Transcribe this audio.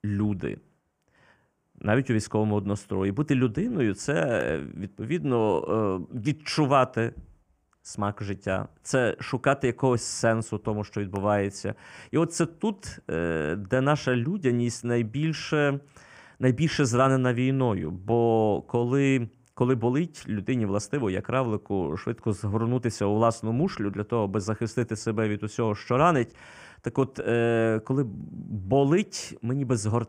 люди, навіть у військовому однострої. Бути людиною це відповідно відчувати. Смак життя, це шукати якогось сенсу, в тому що відбувається. І от це тут, де наша людяність найбільше, найбільше зранена війною. Бо коли, коли болить людині, властиво, як равлику, швидко згорнутися у власну мушлю для того, аби захистити себе від усього, що ранить. Так от коли болить, ми ніби